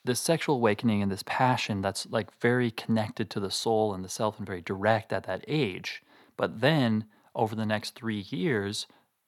this sexual awakening and this passion that's like very connected to the soul and the self and very direct at that age. But then over the next three years,